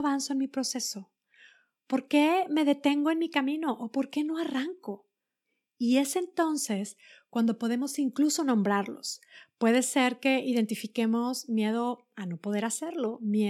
en mi proceso? ¿Por qué me detengo en mi camino o por qué no arranco? Y es entonces cuando podemos incluso nombrarlos. Puede ser que identifiquemos miedo a no poder hacerlo,